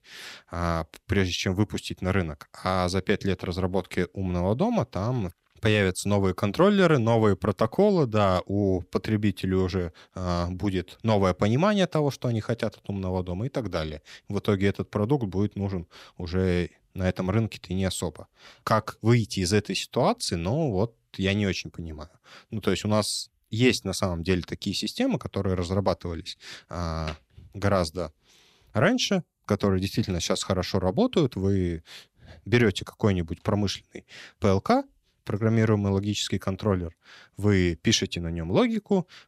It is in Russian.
прежде чем выпустить на рынок. А за 5 лет разработки умного дома там появятся новые контроллеры, новые протоколы. Да, у потребителей уже будет новое понимание того, что они хотят от умного дома, и так далее. В итоге этот продукт будет нужен уже на этом рынке ты не особо. Как выйти из этой ситуации, ну вот я не очень понимаю. Ну, то есть у нас есть на самом деле такие системы, которые разрабатывались а, гораздо раньше, которые действительно сейчас хорошо работают. Вы берете какой-нибудь промышленный ПЛК программируемый логический контроллер. Вы пишете на нем логику,